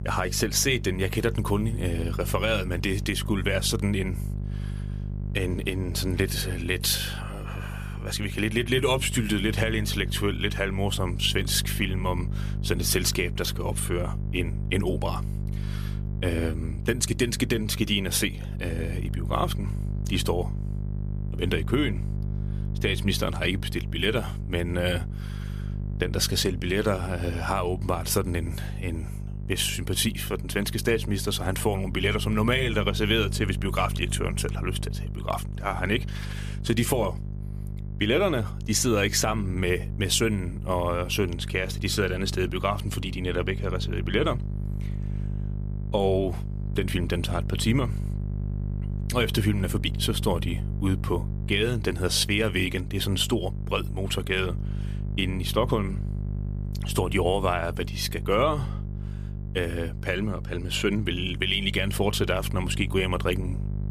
Jeg har ikke selv set den, jeg kender den kun øh, refereret, men det, det, skulle være sådan en, en, en sådan lidt, uh, lidt, uh, hvad skal vi Lid, lidt, lidt opstyltet, lidt halvintellektuel, lidt svensk film om sådan et selskab, der skal opføre en, en opera. Øh, den, skal, den, skal, den skal de ind og se uh, i biografen. De står og venter i køen. Statsministeren har ikke bestilt billetter, men uh, den, der skal sælge billetter, uh, har åbenbart sådan en, en, med sympati for den svenske statsminister, så han får nogle billetter, som normalt er reserveret til, hvis biografdirektøren selv har lyst til at tage biografen. Det har han ikke. Så de får billetterne. De sidder ikke sammen med, med sønnen og sønnens kæreste. De sidder et andet sted i biografen, fordi de netop ikke har reserveret billetter. Og den film, den tager et par timer. Og efter filmen er forbi, så står de ude på gaden. Den hedder Sværvæggen. Det er sådan en stor, bred motorgade inde i Stockholm. Står de overvejer, hvad de skal gøre. Palme og Palmes søn vil, vil egentlig gerne fortsætte aftenen og måske gå hjem og drikke en